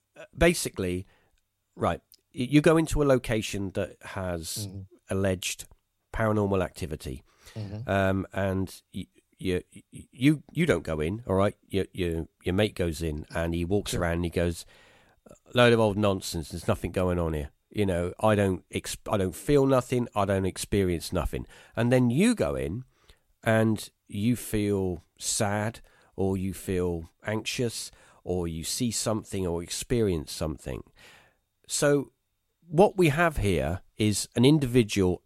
basically right, you, you go into a location that has mm-hmm. alleged paranormal activity. Mm-hmm. Um and you, you you you don't go in, all right? Your you, your mate goes in and he walks sure. around and he goes load of old nonsense there's nothing going on here you know i don't exp- i don't feel nothing i don't experience nothing and then you go in and you feel sad or you feel anxious or you see something or experience something so what we have here is an individual